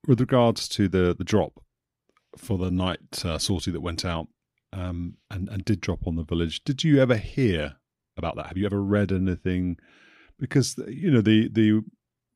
with regards to the, the drop for the night uh, sortie that went out um, and and did drop on the village. Did you ever hear about that? Have you ever read anything? Because you know the the